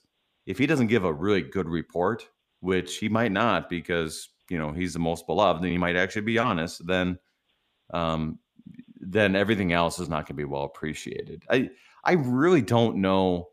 if he doesn't give a really good report which he might not, because you know he's the most beloved, and he might actually be honest. Then, um, then everything else is not going to be well appreciated. I, I really don't know.